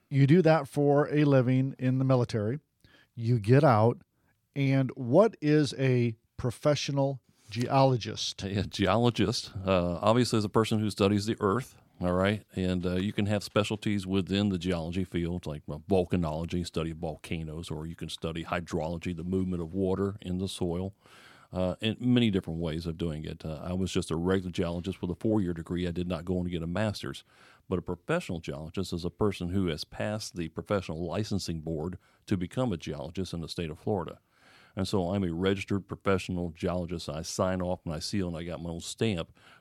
you do that for a living in the military, you get out. And what is a professional geologist? A geologist, uh, obviously, is a person who studies the earth, all right? And uh, you can have specialties within the geology field, like uh, volcanology, study of volcanoes, or you can study hydrology, the movement of water in the soil, uh, and many different ways of doing it. Uh, I was just a regular geologist with a four year degree. I did not go on to get a master's. But a professional geologist is a person who has passed the professional licensing board to become a geologist in the state of Florida. And so I'm a registered professional geologist. I sign off and I seal, and I got my own stamp